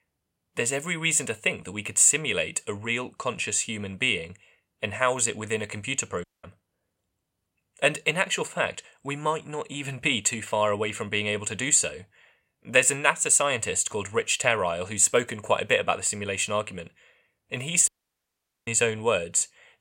there's every reason to think that we could simulate a real conscious human being and house it within a computer program. And in actual fact, we might not even be too far away from being able to do so. There's a NASA scientist called Rich Terrell who's spoken quite a bit about the simulation argument, and he speculated, his own words,